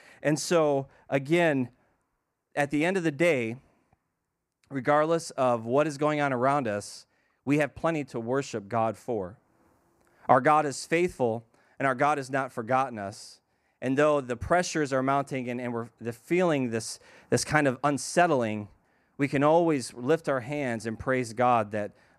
and so again at the end of the day regardless of what is going on around us we have plenty to worship god for our god is faithful and our god has not forgotten us and though the pressures are mounting and, and we're feeling this, this kind of unsettling we can always lift our hands and praise god that